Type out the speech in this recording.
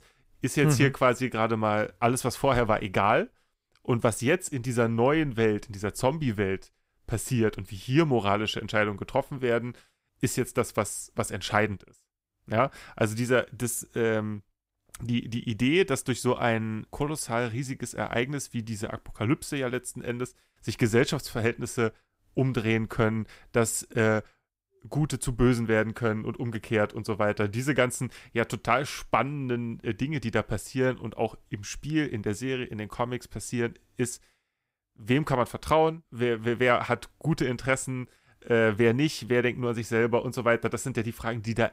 ist jetzt mhm. hier quasi gerade mal alles, was vorher war, egal. Und was jetzt in dieser neuen Welt, in dieser Zombie-Welt, passiert und wie hier moralische Entscheidungen getroffen werden, ist jetzt das, was, was entscheidend ist. Ja, also dieser das ähm, die die Idee, dass durch so ein kolossal riesiges Ereignis wie diese Apokalypse ja letzten Endes sich Gesellschaftsverhältnisse umdrehen können, dass äh, Gute zu Bösen werden können und umgekehrt und so weiter. Diese ganzen ja total spannenden äh, Dinge, die da passieren und auch im Spiel, in der Serie, in den Comics passieren, ist Wem kann man vertrauen? Wer, wer, wer hat gute Interessen? Äh, wer nicht? Wer denkt nur an sich selber und so weiter? Das sind ja die Fragen, die da